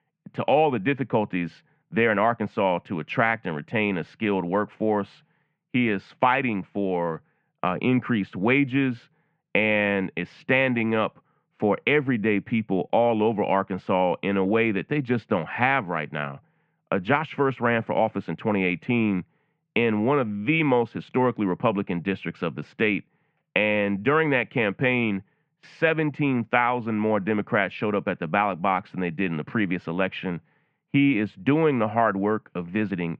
to all the difficulties there in Arkansas to attract and retain a skilled workforce. He is fighting for uh, increased wages and is standing up for everyday people all over Arkansas in a way that they just don't have right now. Uh, Josh first ran for office in 2018 in one of the most historically Republican districts of the state. And during that campaign, 17,000 more Democrats showed up at the ballot box than they did in the previous election. He is doing the hard work of visiting